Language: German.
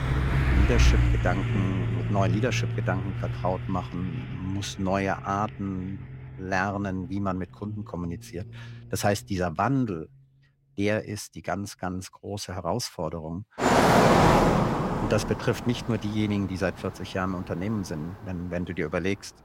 Leadership-Gedanken, mit neuen Leadership-Gedanken vertraut machen, muss neue Arten lernen, wie man mit Kunden kommuniziert. Das heißt, dieser Wandel, der ist die ganz, ganz große Herausforderung. Und das betrifft nicht nur diejenigen, die seit 40 Jahren im Unternehmen sind, wenn, wenn du dir überlegst,